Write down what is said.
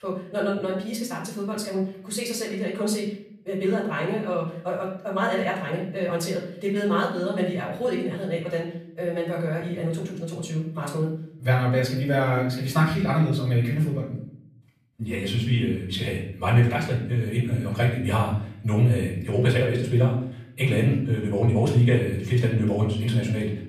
på når, når når en pige skal starte til fodbold, skal hun kunne se sig selv i det og ikke kun se billeder af drenge, og, og, og meget af det er drengeorienteret. Det er blevet meget bedre, men vi er overhovedet ikke i nærheden af, hvordan man bør gøre i anno 2022, marts måned. Werner og skal, skal vi snakke helt anderledes om kvindefodbolden? Ja, jeg synes, vi, vi skal have meget mere begejstring ind omkring det. Vi har nogle af Europas allerbedste spillere, Enkelte af dem øh, løber rundt i vores liga. De fleste af dem løber rundt internationalt.